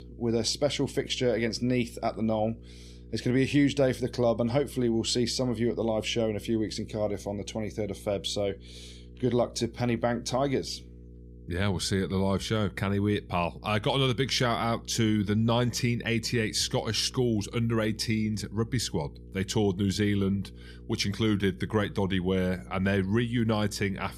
with a special fixture against Neath at the Knoll. It's going to be a huge day for the club, and hopefully, we'll see some of you at the live show in a few weeks in Cardiff on the 23rd of Feb. So, good luck to Pennybank Tigers. Yeah, we'll see you at the live show. Can't we, pal? I got another big shout out to the 1988 Scottish Schools Under 18s rugby squad. They toured New Zealand, which included the great Doddy Ware, and they're reuniting